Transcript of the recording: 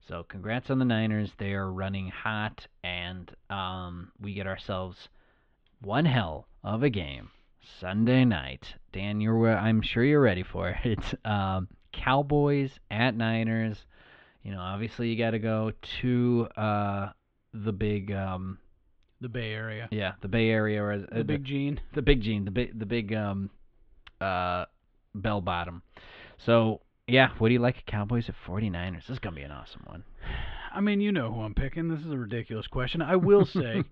So, congrats on the Niners. They are running hot, and um, we get ourselves one hell of a game sunday night dan you're i'm sure you're ready for it it's um, cowboys at niners you know obviously you got to go to uh, the big um the bay area yeah the bay area uh, the, the big gene the, the big gene the, ba- the big um uh bell bottom so yeah what do you like cowboys at 49ers this is gonna be an awesome one i mean you know who i'm picking this is a ridiculous question i will say